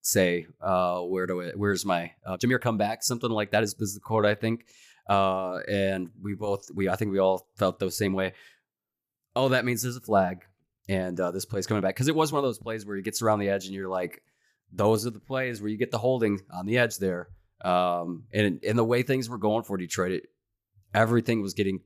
say, uh, where do I, Where's my uh, Jameer come back? Something like that is, is the quote, I think. Uh, and we both, we I think we all felt the same way. Oh, that means there's a flag and uh, this play's coming back. Because it was one of those plays where he gets around the edge and you're like, Those are the plays where you get the holding on the edge there. Um, and, and the way things were going for Detroit, it, everything was getting